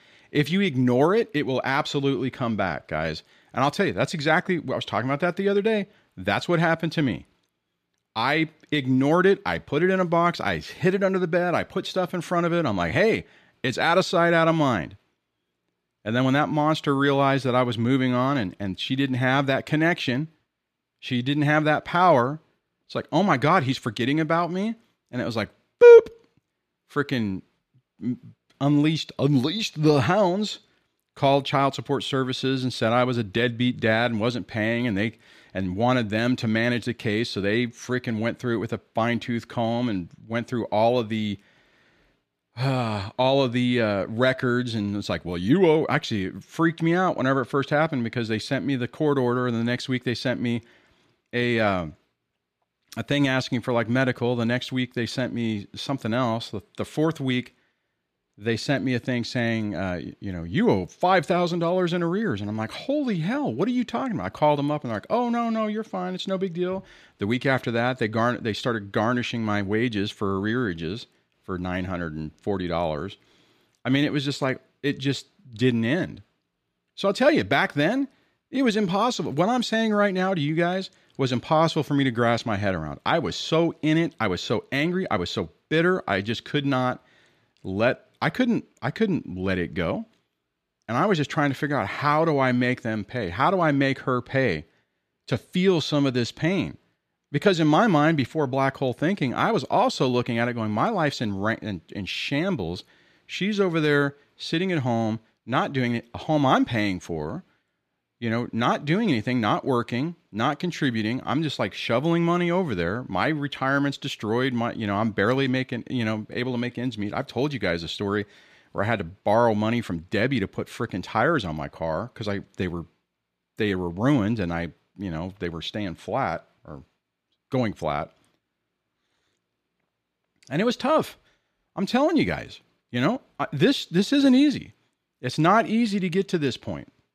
If you ignore it, it will absolutely come back, guys. And I'll tell you, that's exactly what I was talking about that the other day. That's what happened to me. I ignored it. I put it in a box. I hid it under the bed. I put stuff in front of it. I'm like, hey, it's out of sight, out of mind. And then when that monster realized that I was moving on and, and she didn't have that connection, she didn't have that power. It's like, oh my God, he's forgetting about me. And it was like boop, freaking unleashed, unleashed the hounds called child support services and said i was a deadbeat dad and wasn't paying and they and wanted them to manage the case so they freaking went through it with a fine-tooth comb and went through all of the uh, all of the uh, records and it's like well you oh, actually it freaked me out whenever it first happened because they sent me the court order and the next week they sent me a, uh, a thing asking for like medical the next week they sent me something else the, the fourth week they sent me a thing saying, uh, you know, you owe $5,000 in arrears. And I'm like, holy hell, what are you talking about? I called them up and they're like, oh, no, no, you're fine. It's no big deal. The week after that, they, garn- they started garnishing my wages for arrearages for $940. I mean, it was just like, it just didn't end. So I'll tell you, back then, it was impossible. What I'm saying right now to you guys was impossible for me to grasp my head around. I was so in it. I was so angry. I was so bitter. I just could not let. I couldn't, I couldn't let it go. And I was just trying to figure out how do I make them pay? How do I make her pay to feel some of this pain? Because in my mind, before black hole thinking, I was also looking at it going, my life's in, in, in shambles. She's over there sitting at home, not doing it, a home I'm paying for you know not doing anything not working not contributing i'm just like shoveling money over there my retirement's destroyed my you know i'm barely making you know able to make ends meet i've told you guys a story where i had to borrow money from debbie to put freaking tires on my car cuz i they were they were ruined and i you know they were staying flat or going flat and it was tough i'm telling you guys you know I, this this isn't easy it's not easy to get to this point